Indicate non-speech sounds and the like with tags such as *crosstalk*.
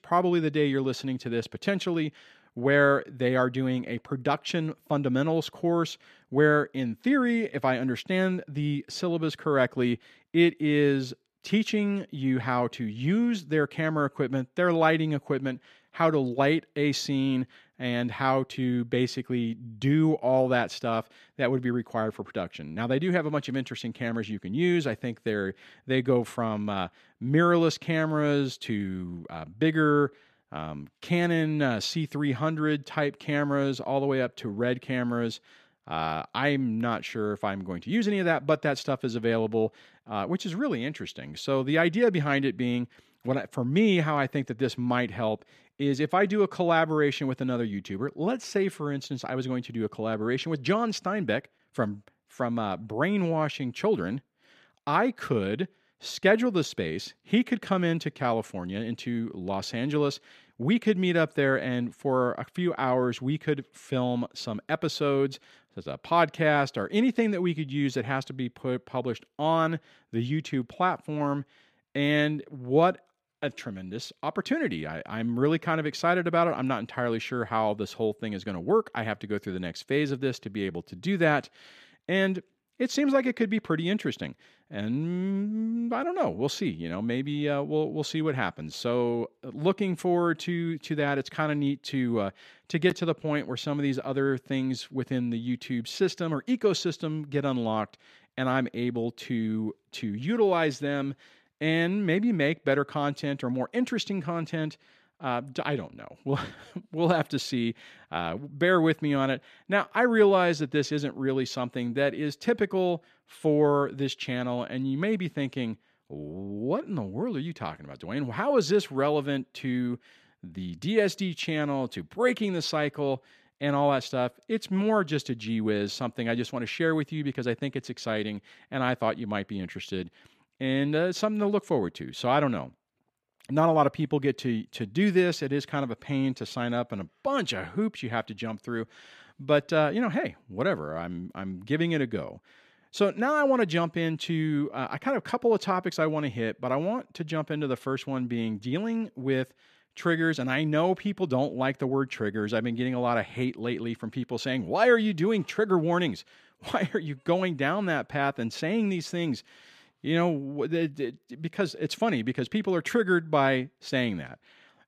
probably the day you're listening to this potentially, where they are doing a production fundamentals course. Where, in theory, if I understand the syllabus correctly, it is Teaching you how to use their camera equipment, their lighting equipment, how to light a scene, and how to basically do all that stuff that would be required for production. Now, they do have a bunch of interesting cameras you can use. I think they're, they go from uh, mirrorless cameras to uh, bigger um, Canon uh, C300 type cameras, all the way up to red cameras. Uh, i 'm not sure if i 'm going to use any of that, but that stuff is available, uh, which is really interesting. So the idea behind it being what I, for me, how I think that this might help is if I do a collaboration with another youtuber let 's say for instance, I was going to do a collaboration with John Steinbeck from from uh, Brainwashing Children. I could schedule the space he could come into California into Los Angeles, we could meet up there, and for a few hours we could film some episodes as a podcast or anything that we could use that has to be put published on the YouTube platform. And what a tremendous opportunity. I, I'm really kind of excited about it. I'm not entirely sure how this whole thing is going to work. I have to go through the next phase of this to be able to do that. And it seems like it could be pretty interesting and i don't know we'll see you know maybe uh, we'll, we'll see what happens so looking forward to to that it's kind of neat to uh, to get to the point where some of these other things within the youtube system or ecosystem get unlocked and i'm able to to utilize them and maybe make better content or more interesting content uh, I don't know. We'll, *laughs* we'll have to see. Uh, bear with me on it. Now, I realize that this isn't really something that is typical for this channel. And you may be thinking, what in the world are you talking about, Dwayne? How is this relevant to the DSD channel, to breaking the cycle and all that stuff? It's more just a gee whiz, something I just want to share with you because I think it's exciting and I thought you might be interested and uh, something to look forward to. So I don't know. Not a lot of people get to, to do this. It is kind of a pain to sign up and a bunch of hoops you have to jump through but uh, you know hey whatever i 'm giving it a go so now I want to jump into a, a kind of a couple of topics I want to hit, but I want to jump into the first one being dealing with triggers, and I know people don 't like the word triggers i 've been getting a lot of hate lately from people saying, "Why are you doing trigger warnings? Why are you going down that path and saying these things?" you know because it's funny because people are triggered by saying that